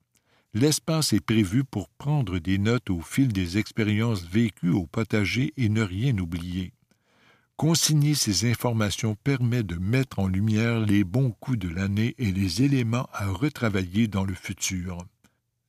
L'espace est prévu pour prendre des notes au fil des expériences vécues au potager et ne rien oublier. Consigner ces informations permet de mettre en lumière les bons coups de l'année et les éléments à retravailler dans le futur.